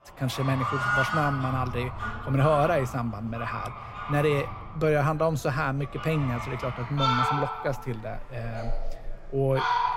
kanske människor vars namn man aldrig kommer att höra i samband med det här. När det börjar handla om så här mycket pengar så är det klart att många som lockas till det. Eh, och